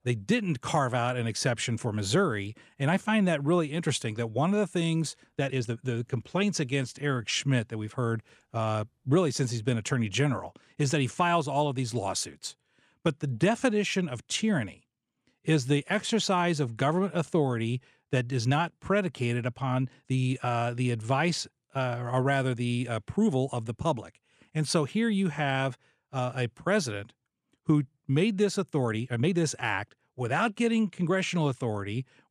they didn't carve out an exception for Missouri. And I find that really interesting that one of the things that is the, the complaints against Eric Schmidt that we've heard uh, really since he's been attorney general is that he files all of these lawsuits. But the definition of tyranny is the exercise of government authority. That is not predicated upon the uh, the advice, uh, or rather, the approval of the public. And so here you have uh, a president who made this authority, or made this act without getting congressional authority,